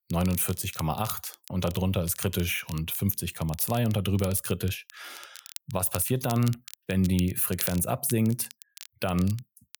49,8 und darunter ist kritisch und 50,2 und darüber ist kritisch. Was passiert dann, wenn die Frequenz absinkt? Dann